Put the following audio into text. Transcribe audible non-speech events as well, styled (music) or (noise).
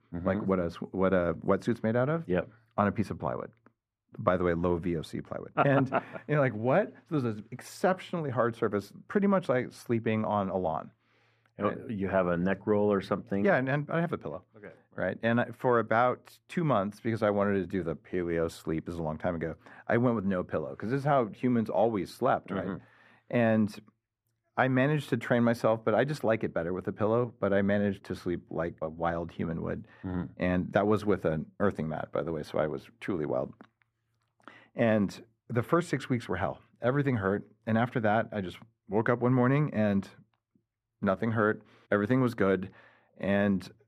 mm-hmm. like what a, what a wetsuit's made out of, yep. on a piece of plywood. By the way, low VOC plywood. And (laughs) you're know, like, what? So this is an exceptionally hard surface, pretty much like sleeping on a lawn. You have a neck roll or something? Yeah, and, and I have a pillow. Okay, right. And I, for about two months, because I wanted to do the paleo sleep, is a long time ago. I went with no pillow because this is how humans always slept, right? Mm-hmm. And I managed to train myself, but I just like it better with a pillow. But I managed to sleep like a wild human would, mm-hmm. and that was with an earthing mat, by the way. So I was truly wild. And the first six weeks were hell; everything hurt. And after that, I just woke up one morning and nothing hurt everything was good and